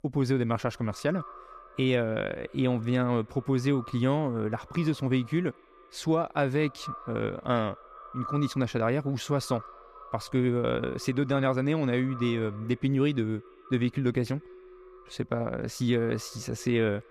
opposé au démarchage commercial. Et, euh, et on vient proposer au client euh, la reprise de son véhicule, soit avec euh, un, une condition d'achat derrière ou soit sans. Parce que euh, ces deux dernières années, on a eu des, euh, des pénuries de, de véhicules d'occasion. Je ne sais pas si, euh, si, ça, c'est,